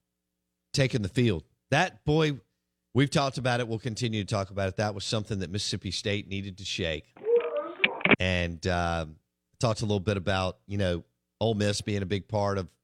taking the field, that boy, we've talked about it. We'll continue to talk about it. That was something that Mississippi State needed to shake. And uh, talked a little bit about you know. Ole Miss being a big part of